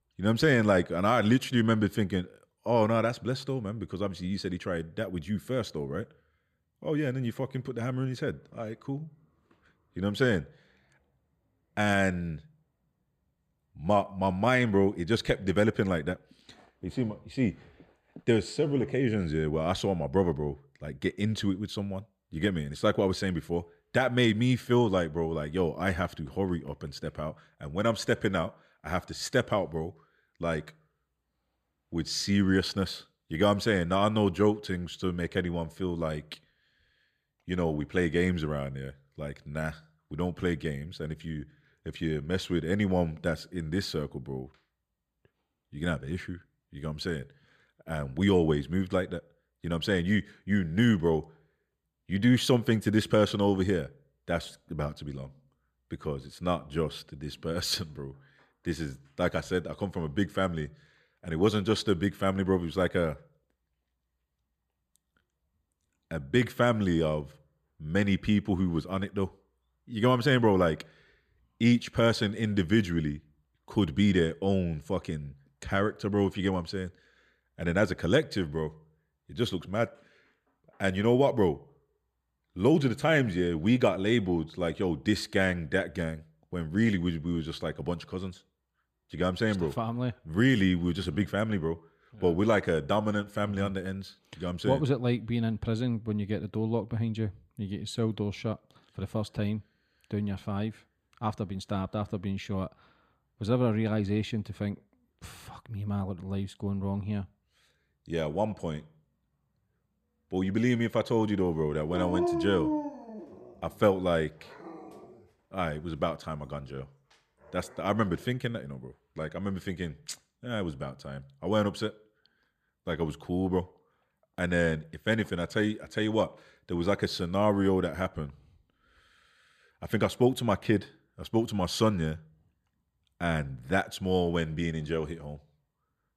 You know what I'm saying? Like, and I literally remember thinking, oh no, that's blessed though, man. Because obviously you said he tried that with you first, though, right? Oh yeah, and then you fucking put the hammer in his head. Alright, cool. You know what I'm saying? And my my mind, bro, it just kept developing like that. You see, you see. There's several occasions here yeah, where I saw my brother, bro, like get into it with someone. You get me? And it's like what I was saying before. That made me feel like, bro, like, yo, I have to hurry up and step out. And when I'm stepping out, I have to step out, bro, like with seriousness. You get what I'm saying? Now, I know joke things to make anyone feel like, you know, we play games around here. Like, nah, we don't play games. And if you, if you mess with anyone that's in this circle, bro, you're going to have an issue. You get what I'm saying? And we always moved like that. You know what I'm saying? You you knew bro, you do something to this person over here. That's about to be long because it's not just this person, bro. This is, like I said, I come from a big family and it wasn't just a big family, bro. It was like a, a big family of many people who was on it though. You know what I'm saying, bro? Like each person individually could be their own fucking character, bro. If you get know what I'm saying. And then as a collective, bro, it just looks mad. And you know what, bro? Loads of the times, yeah, we got labeled like, yo, this gang, that gang, when really we, we were just like a bunch of cousins. Do you get what I'm saying, just bro? A family. Really, we were just a big family, bro. Yeah. But we're like a dominant family mm-hmm. on the ends. Do you get what I'm saying? What was it like being in prison when you get the door locked behind you, and you get your cell door shut for the first time doing your five, after being stabbed, after being shot? Was there ever a realization to think, fuck me, man, life's going wrong here? Yeah, at one point. But you believe me if I told you, though, bro. That when I went to jail, I felt like I right, was about time I got in jail. That's the, I remembered thinking that, you know, bro. Like I remember thinking, yeah, it was about time. I were not upset. Like I was cool, bro. And then, if anything, I tell you, I tell you what, there was like a scenario that happened. I think I spoke to my kid. I spoke to my son, yeah. And that's more when being in jail hit home. You